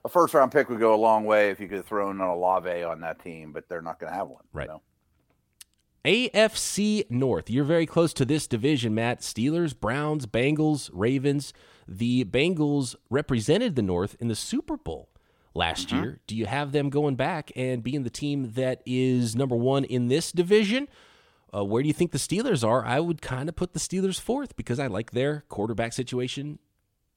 a first round pick would go a long way if you could throw in a lave on that team but they're not going to have one right you know? AFC North, you're very close to this division, Matt. Steelers, Browns, Bengals, Ravens. The Bengals represented the North in the Super Bowl last mm-hmm. year. Do you have them going back and being the team that is number one in this division? Uh, where do you think the Steelers are? I would kind of put the Steelers fourth because I like their quarterback situation.